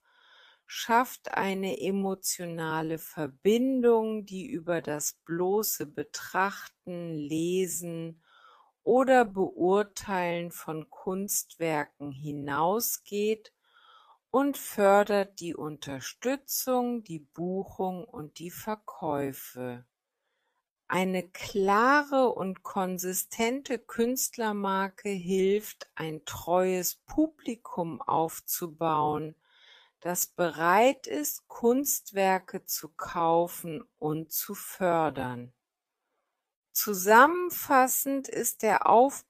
schafft eine emotionale Verbindung, die über das bloße Betrachten, Lesen, oder beurteilen von Kunstwerken hinausgeht und fördert die Unterstützung, die Buchung und die Verkäufe. Eine klare und konsistente Künstlermarke hilft, ein treues Publikum aufzubauen, das bereit ist, Kunstwerke zu kaufen und zu fördern. Zusammenfassend ist der